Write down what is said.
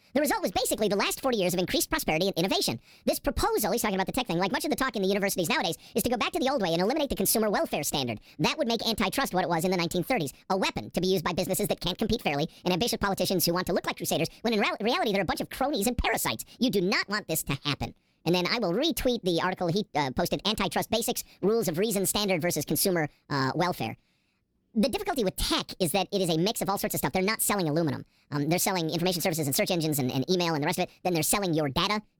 The result was basically the last 40 years of increased prosperity and innovation. This proposal, he's talking about the tech thing, like much of the talk in the universities nowadays, is to go back to the old way and eliminate the consumer welfare standard. That would make antitrust what it was in the 1930s, a weapon to be used by businesses that can't compete fairly and ambitious politicians who want to look like crusaders when in reality they're a bunch of cronies and parasites. You do not want this to happen. And then I will retweet the article he uh, posted Antitrust Basics, Rules of Reason, Standard versus Consumer uh, Welfare. The difficulty with tech is that it is a mix of all sorts of stuff. They're not selling aluminum, um, they're selling information services and search engines and, and email and the rest of it. Then they're selling your data.